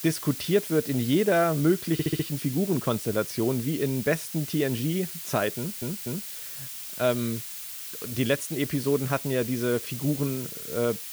diskutiert wird in jeder möglichen Figurenkonstellation, wie in besten TNG-Zeiten. Ähm, die letzten Episoden hatten ja diese